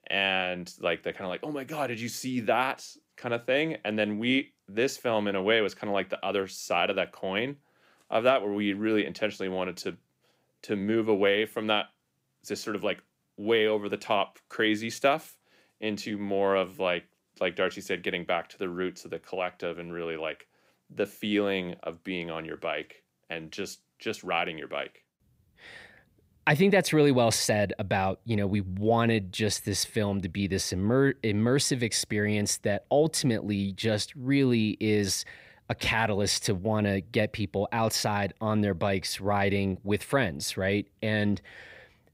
and like the kind of like oh my god did you see that kind of thing and then we this film in a way was kind of like the other side of that coin of that where we really intentionally wanted to to move away from that this sort of like way over the top crazy stuff into more of like like Darcy said getting back to the roots of the collective and really like the feeling of being on your bike and just just riding your bike. I think that's really well said about, you know, we wanted just this film to be this immer- immersive experience that ultimately just really is a catalyst to want to get people outside on their bikes riding with friends, right? And